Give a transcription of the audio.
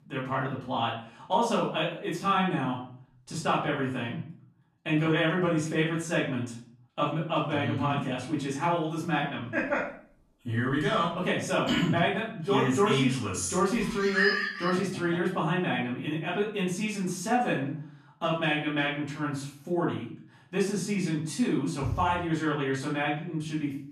they're part of the plot. Also, uh, it's time now to stop everything and go to everybody's favorite segment of, of Magnum mm-hmm. podcast, which is How Old Is Magnum? Here we go. Okay, so, Jordan is Dor- Dorsey's, ageless. Dorsey's three is year, 3 years behind Magnum in in season 7 of Magnum, Magnum turns forty. This is season two, so five years earlier. So Magnum should be